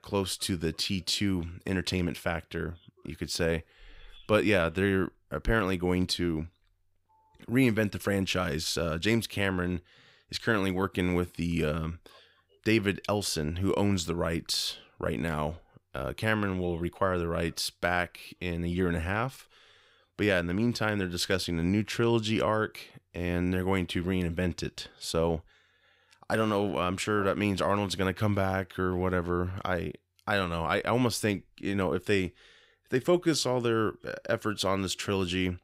close to the T2 entertainment factor, you could say. But yeah, they're apparently going to reinvent the franchise uh, James Cameron is currently working with the uh, David Elson who owns the rights right now. Uh, Cameron will require the rights back in a year and a half but yeah in the meantime they're discussing a the new trilogy arc and they're going to reinvent it so I don't know I'm sure that means Arnold's gonna come back or whatever I I don't know I, I almost think you know if they if they focus all their efforts on this trilogy,